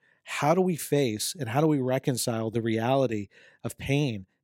how do we face and how do we reconcile the reality of pain?